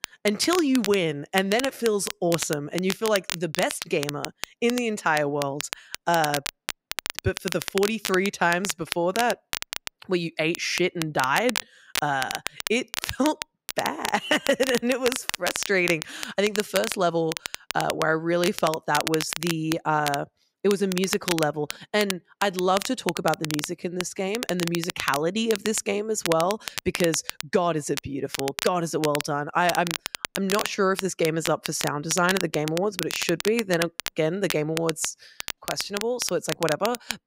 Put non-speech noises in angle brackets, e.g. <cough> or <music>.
until you win, and then it feels awesome. And you feel like the best gamer in the entire world. Uh, but for the 43 times before that, where you ate shit and died, uh, it felt bad <laughs> and it was frustrating. I think the first level uh where I really felt that was the uh it was a musical level, and I'd love to talk about the music in this game and the musicality of this game as well. Because God is it beautiful! God is it well done! I, I'm I'm not sure if this game is up for sound design at the Game Awards, but it should be. Then again, the Game Awards questionable, so it's like whatever.